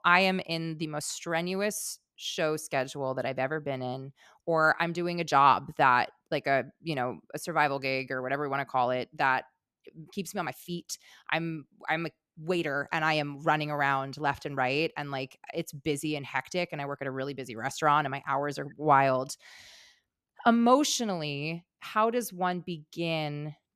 i am in the most strenuous show schedule that i've ever been in or i'm doing a job that like a you know a survival gig or whatever you want to call it that keeps me on my feet i'm i'm a waiter and i am running around left and right and like it's busy and hectic and i work at a really busy restaurant and my hours are wild emotionally how does one begin